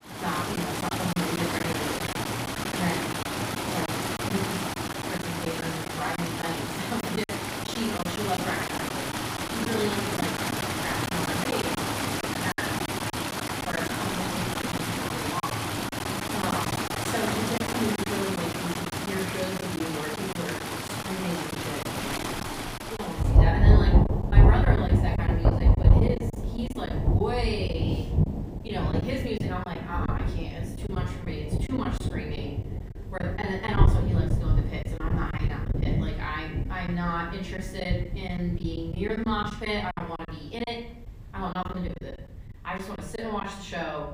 not you know, that's not something that we did regularly. And then like Nikki's freaking favorite is like Brian McKnight and stuff. Yeah. she oh well, she loves Brian McKnight, but she's really into like rap and R and B and and that and Whereas I'm gonna take rock music all day long, um, so to get somebody to go to like these obscure shows with you where people are like screaming and shit, like they don't want to see that. And then like my brother likes that kind of music, but his he's like way, you know, like his music. I'm like, uh uh-uh, I can't. It's too much for me. It's too much screaming. Where and and also he likes to go in the pits, and I'm not hanging out in the pit. Like I I'm not interested in being near the mosh pit. I don't want to be in it. I want nothing to do with it i just want to sit and watch the show